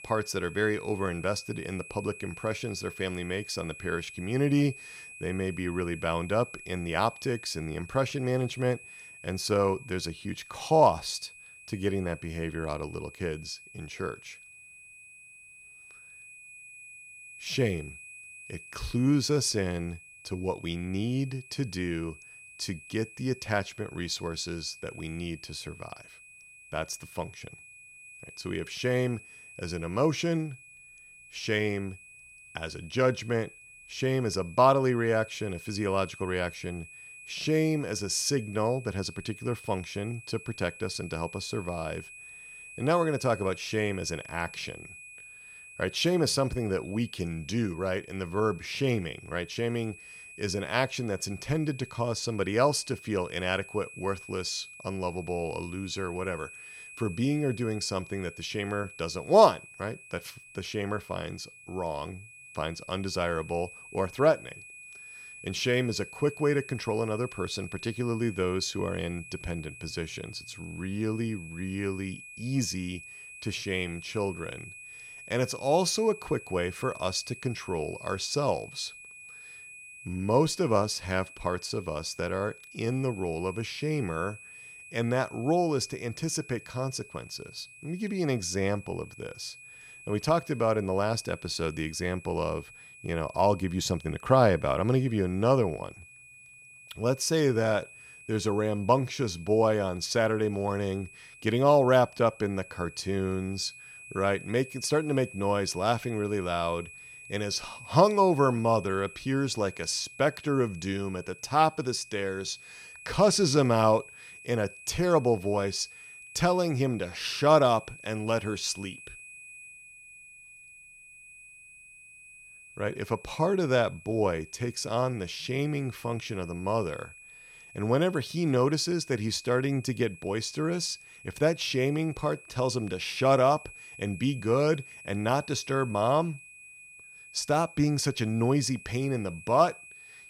parts that are very over invested in the public impressions their family makes on the parish community. They may be really bound up in the optics and the impression management. And so there's a huge cost to getting that behavior out of little kids in church. Shame. It clues us in to what we need to do to get the attachment resources that we need to survive. That's the function so we have shame as an emotion shame as a judgment shame as a bodily reaction a physiological reaction shame as a signal that has a particular function to protect us and to help us survive and now we're going to talk about shame as an action all right shame is something that we can do right in the verb shaming right shaming is an action that's intended to cause somebody else to feel inadequate, worthless, unlovable, a loser, whatever, for being or doing something that the shamer doesn't want, right? That the shamer finds wrong, finds undesirable, or threatening. And shame is a quick way to control another person, particularly those who are in dependent positions. It's really, really easy to shame children. And it's also a quick way for us to control ourselves. Most of us have parts of us that are in the role of a shamer, and that role is to anticipate consequences. Let me give you an example of this. And we talked about in the last episode the example of, you know, I'll give you something to cry about. I'm going to give you another one. Let's say that there's a rambunctious boy on Saturday morning getting all wrapped up in the cartoons, right? Making starting to make noise, laughing really loud. And his hungover mother appears like a specter of doom at the top of the stairs, cusses him out in a terrible voice, telling him to shut up and let her sleep. Right? If a part of that boy takes on the shaming function of the mother, and whenever he notices that he's starting to get boisterous, if that shaming part tells him to shut up and be good and not disturb mom, Stop being such a noisy pain in the butt,